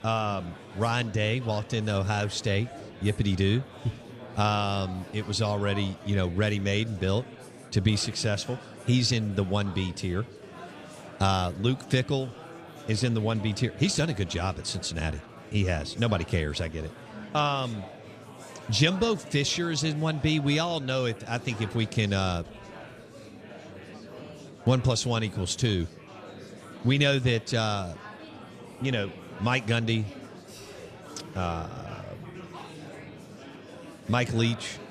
Um, Ryan Day walked in Ohio State. yippity doo. Um, it was already, you know, ready made and built to be successful. He's in the 1B tier. Uh, Luke Fickle is in the 1B tier. He's done a good job at Cincinnati. He has. Nobody cares. I get it. Um, Jimbo Fisher is in 1B. We all know if, I think if we can, uh, one plus one equals two, we know that, uh, you know, Mike Gundy, um, uh, Mike Leach,